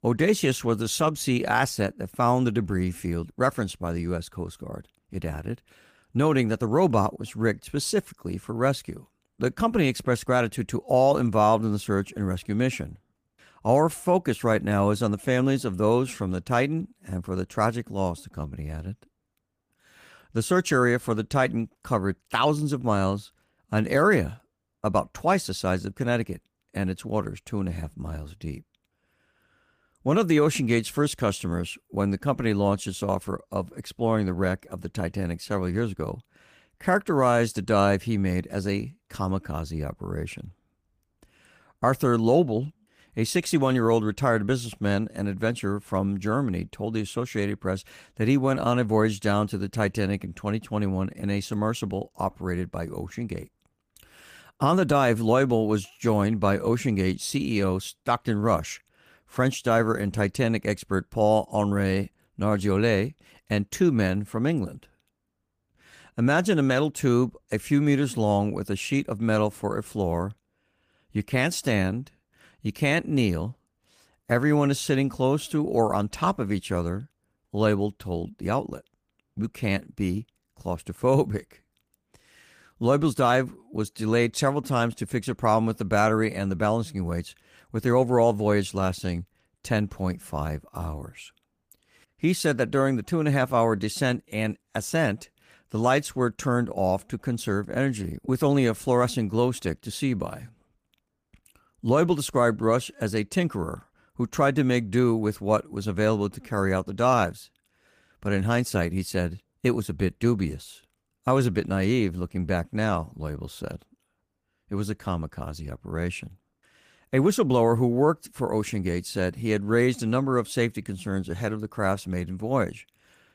Odysseus was the subsea asset that found the debris field, referenced by the US Coast Guard, it added, noting that the robot was rigged specifically for rescue. The company expressed gratitude to all involved in the search and rescue mission. Our focus right now is on the families of those from the Titan and for the tragic loss the company added. The search area for the Titan covered thousands of miles, an area about twice the size of Connecticut and its waters two and a half miles deep. One of the Oceangate's first customers when the company launched its offer of exploring the wreck of the Titanic several years ago. Characterized the dive he made as a kamikaze operation. Arthur Loebel, a 61 year old retired businessman and adventurer from Germany, told the Associated Press that he went on a voyage down to the Titanic in 2021 in a submersible operated by Oceangate. On the dive, Loebel was joined by Oceangate CEO Stockton Rush, French diver and Titanic expert Paul Henri Nargiolet, and two men from England imagine a metal tube a few meters long with a sheet of metal for a floor you can't stand you can't kneel everyone is sitting close to or on top of each other. label told the outlet you can't be claustrophobic loebel's dive was delayed several times to fix a problem with the battery and the balancing weights with their overall voyage lasting ten point five hours he said that during the two and a half hour descent and ascent. The lights were turned off to conserve energy, with only a fluorescent glow stick to see by. Loyal described Rush as a tinkerer who tried to make do with what was available to carry out the dives, but in hindsight, he said, it was a bit dubious. I was a bit naive looking back now, Loyal said. It was a kamikaze operation. A whistleblower who worked for Oceangate said he had raised a number of safety concerns ahead of the craft's maiden voyage.